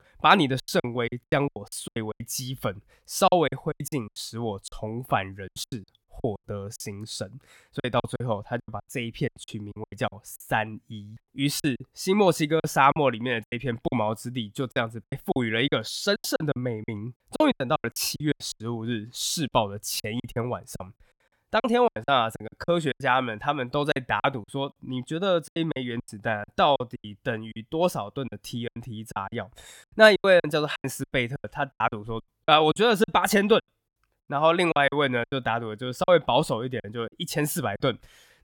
，把你的圣威将我碎为齑粉，烧为灰烬，使我重返人世。”获得新神，所以到最后，他就把这一片取名为叫三一。于是，新墨西哥沙漠里面的这一片不毛之地就这样子被赋予了一个神圣的美名。终于等到了七月十五日试爆的前一天晚上，当天晚上啊，整个科学家们他们都在打赌，说你觉得这一枚原子弹到底等于多少吨的 TNT 炸药？那一位呢叫做汉斯贝特，他打赌说對啊，我觉得是八千吨。然后另外一位呢，就打赌，就是稍微保守一点，就一千四百吨